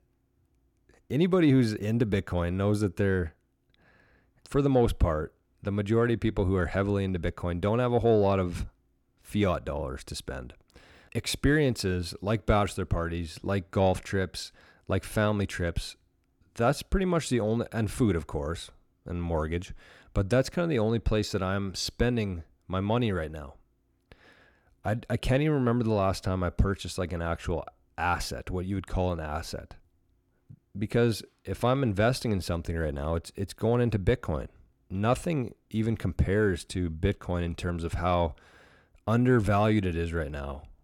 Anybody who's into Bitcoin knows that they're, for the most part, the majority of people who are heavily into Bitcoin don't have a whole lot of fiat dollars to spend. Experiences like bachelor parties, like golf trips, like family trips, that's pretty much the only, and food, of course, and mortgage, but that's kind of the only place that I'm spending my money right now. I, I can't even remember the last time I purchased like an actual asset, what you would call an asset. Because if I'm investing in something right now, it's, it's going into Bitcoin. Nothing even compares to Bitcoin in terms of how undervalued it is right now